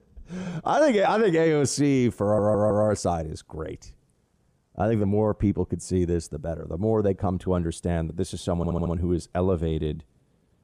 I think I think AOC for our side is great. I think the more people could see this, the better. The more they come to understand that this is someone who is elevated